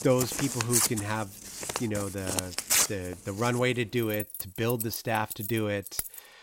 those people who can have you know the the the runway to do it, to build the staff to do it,